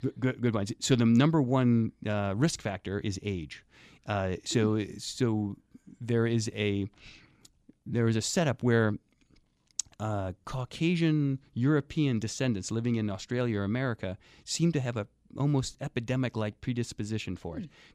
Good question. So, the number one uh, risk factor is age. Uh, so, mm. so. There is, a, there is a setup where uh, caucasian european descendants living in australia or america seem to have an almost epidemic-like predisposition for it mm.